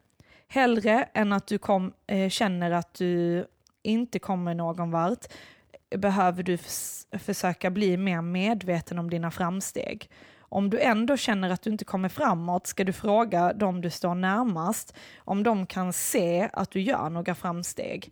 Hellre än att du kom, eh, känner att du inte kommer någonvart behöver du f- försöka bli mer medveten om dina framsteg. Om du ändå känner att du inte kommer framåt ska du fråga dem du står närmast om de kan se att du gör några framsteg.